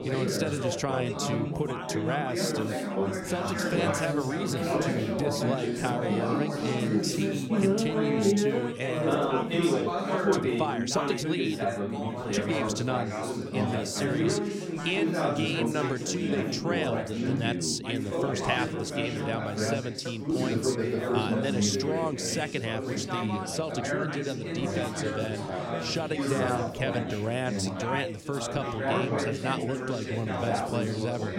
you know, instead of just trying to put it to rest. And Celtics fans have a reason to dislike Kyrie Irving, and he continues to add fuel to the fire. Celtics lead two games to none. In this series, in game number two, they trailed the Nets in the first half of this game. They're down by 17 points, uh, and then a strong second half, which the Celtics really did on the defensive end, shutting down Kevin Durant. And Durant in the first couple of games has not looked like one of the best players ever.